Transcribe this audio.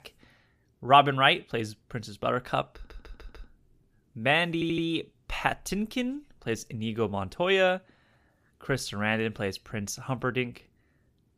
Robin Wright plays Princess Buttercup. Mandy Patinkin plays Inigo Montoya. Chris Sarandon plays Prince Humperdinck